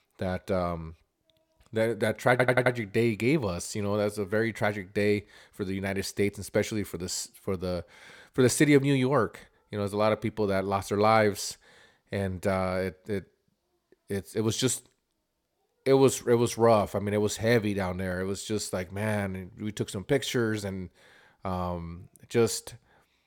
that um, that that tragic day gave us. You know, that's a very tragic day for the United States, especially for this for the for the city of New York. You know, there's a lot of people that lost their lives, and uh, it, it, it it was just it was it was rough. I mean, it was heavy down there. It was just like man, we took some pictures and. Um, just